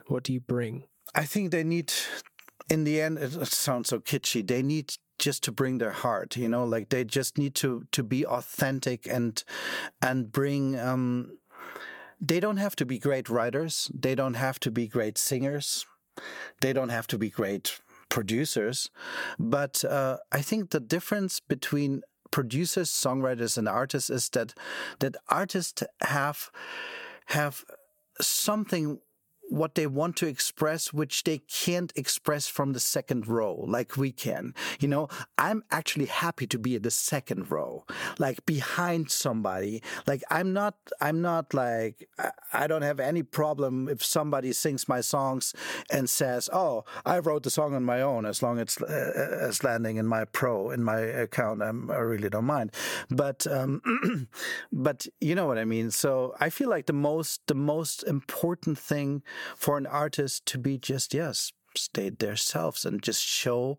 What do you bring? I think they need, in the end, it sounds so kitschy. They need just to bring their heart you know like they just need to to be authentic and and bring um they don't have to be great writers they don't have to be great singers they don't have to be great producers but uh i think the difference between producers songwriters and artists is that that artists have have something what they want to express, which they can't express from the second row, like we can. You know, I'm actually happy to be at the second row, like behind somebody. Like, I'm not, I'm not like, uh, I don't have any problem if somebody sings my songs and says, "Oh, I wrote the song on my own," as long as it's, uh, as landing in my pro in my account, I'm, I really don't mind. But um, but you know what I mean. So I feel like the most the most important thing for an artist to be just yes, stay their selves and just show